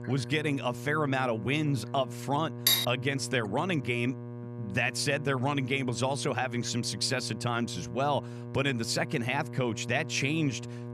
was getting a fair amount of wins up front against their running game that said their running game was also having some success at times as well but in the second half coach that changed